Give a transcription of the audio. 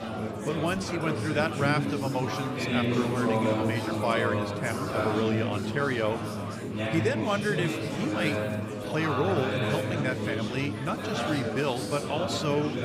but once he went through that raft of emotions after learning of a major fire in his town of Orillia, Ontario, he then wondered if he might play a role in helping that family not just rebuild but also